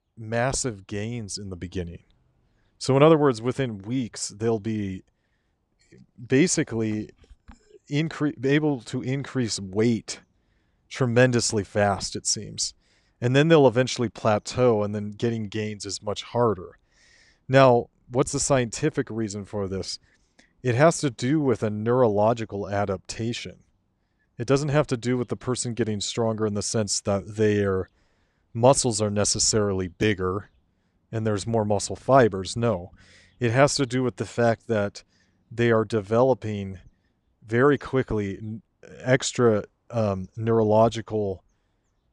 Massive gains in the beginning. So, in other words, within weeks, they'll be basically incre- able to increase weight tremendously fast, it seems. And then they'll eventually plateau, and then getting gains is much harder. Now, what's the scientific reason for this? It has to do with a neurological adaptation. It doesn't have to do with the person getting stronger in the sense that they are. Muscles are necessarily bigger and there's more muscle fibers. No, it has to do with the fact that they are developing very quickly extra um, neurological